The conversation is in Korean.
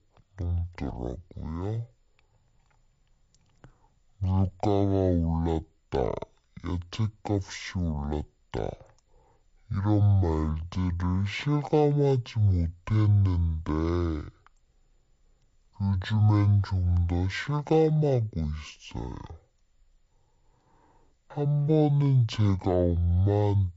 넘더라고요. 물가가 올랐다, 야채값이 올랐다 이런 말들을 실감하지 못했는데 요즘엔 좀더 실감하고 있어요. 한 번은 제가